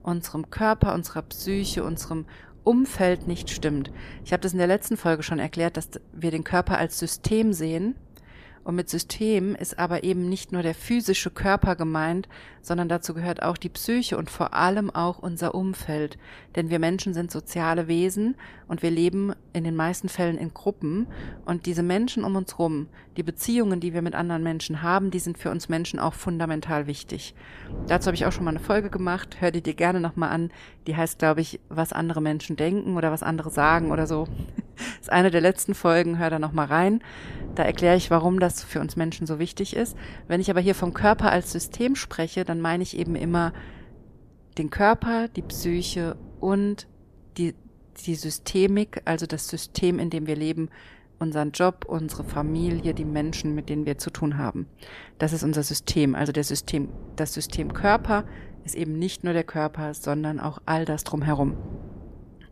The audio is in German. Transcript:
unserem Körper, unserer Psyche, unserem Umfeld nicht stimmt. Ich habe das in der letzten Folge schon erklärt, dass wir den Körper als System sehen. Und mit System ist aber eben nicht nur der physische Körper gemeint, sondern dazu gehört auch die Psyche und vor allem auch unser Umfeld. Denn wir Menschen sind soziale Wesen und wir leben in den meisten Fällen in Gruppen. Und diese Menschen um uns rum, die Beziehungen, die wir mit anderen Menschen haben, die sind für uns Menschen auch fundamental wichtig. Dazu habe ich auch schon mal eine Folge gemacht. Hör die dir gerne nochmal an. Die heißt, glaube ich, was andere Menschen denken oder was andere sagen oder so. Das ist eine der letzten Folgen. Hör da nochmal rein. Da erkläre ich, warum das für uns Menschen so wichtig ist. Wenn ich aber hier vom Körper als System spreche, dann meine ich eben immer den Körper, die Psyche und die, die Systemik, also das System, in dem wir leben, unseren Job, unsere Familie, die Menschen, mit denen wir zu tun haben. Das ist unser System. Also der System, das System Körper ist eben nicht nur der Körper, sondern auch all das drumherum.